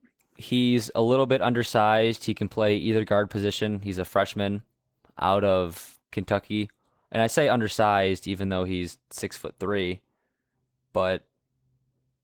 he's a little bit undersized. He can play either guard position, he's a freshman out of Kentucky. And I say undersized, even though he's six foot three. But